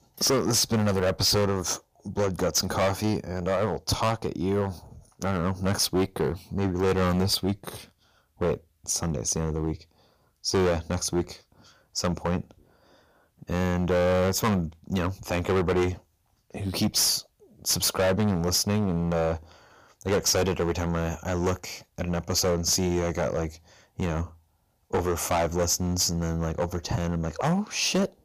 So this has been another episode of Blood, Guts, and Coffee, and I will talk at you. I don't know, next week or maybe later on this week. Wait, it's Sunday's the end of the week. So yeah, next week, some point. And uh, I just want to, you know, thank everybody who keeps subscribing and listening. And uh, I get excited every time I, I look at an episode and see I got like, you know, over five lessons and then like over 10. I'm like, oh shit.